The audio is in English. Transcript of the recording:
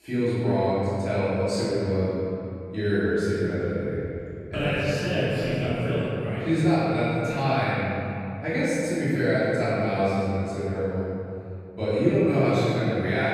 feels wrong to tell a supervillain your secret identity. But and as you said, like she's it. not a villain, right? She's not. But at the time, I guess to be fair, at the time, Miles doesn't consider her one. But you don't know how she's going to